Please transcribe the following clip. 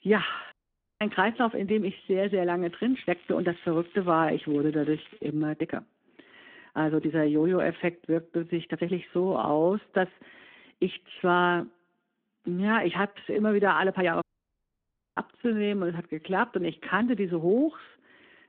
Ja. ein Kreislauf, in dem ich sehr sehr lange drin steckte und das Verrückte war, ich wurde dadurch immer dicker. Also dieser Jojo-Effekt wirkte sich tatsächlich so aus, dass ich zwar ja, ich habe es immer wieder alle paar Jahre abzunehmen und es hat geklappt und ich kannte diese Hochs,